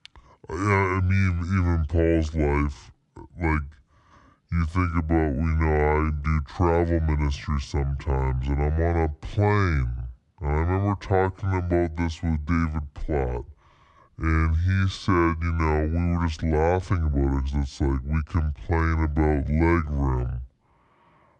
I mean, even Paul's life, like you think about, you know I do travel ministry sometimes and I'm on a plane. And I remember talking about this with David Platt. And he said, you know, we were just laughing about it because it's like we complain about legroom.